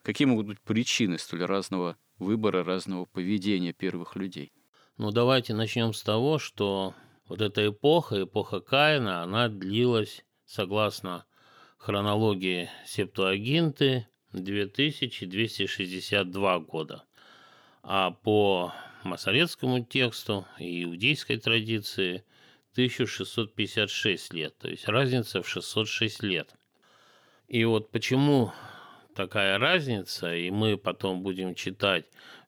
Какие могут быть причины столь разного выбора, разного поведения первых людей? Ну, давайте начнем с того, что вот эта эпоха, эпоха Каина, она длилась, согласно хронологии Септуагинты, 2262 года, а по масоретскому тексту и иудейской традиции 1656 лет, то есть разница в 606 лет. И вот почему такая разница, и мы потом будем